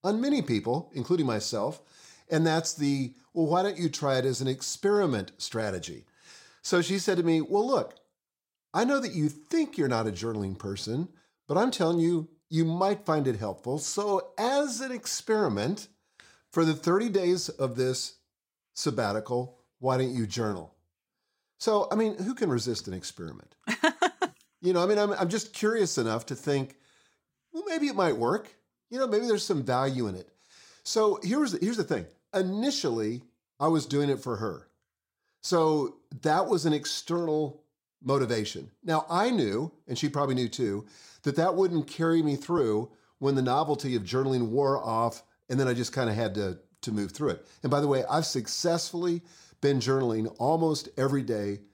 on many people, including myself. And that's the, well, why don't you try it as an experiment strategy? So she said to me, well, look, I know that you think you're not a journaling person, but I'm telling you, you might find it helpful so as an experiment for the 30 days of this sabbatical why don't you journal so i mean who can resist an experiment you know i mean I'm, I'm just curious enough to think well, maybe it might work you know maybe there's some value in it so here's, here's the thing initially i was doing it for her so that was an external Motivation. Now I knew, and she probably knew too, that that wouldn't carry me through when the novelty of journaling wore off, and then I just kind of had to, to move through it. And by the way, I've successfully been journaling almost every day